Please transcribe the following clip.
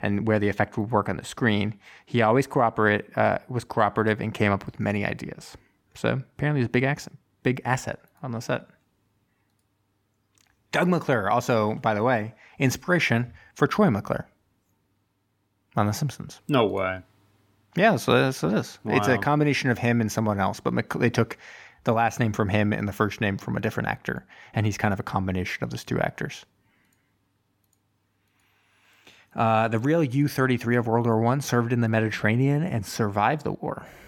and where the effect would work on the screen. He always cooperate, uh, was cooperative and came up with many ideas. So apparently, he was a big, accent, big asset on the set. Doug McClure, also, by the way, inspiration for Troy McClure on The Simpsons. No way. Yeah, so, so it is. Wow. It's a combination of him and someone else, but they took. The last name from him and the first name from a different actor, and he's kind of a combination of those two actors. Uh, the real U thirty-three of World War One served in the Mediterranean and survived the war,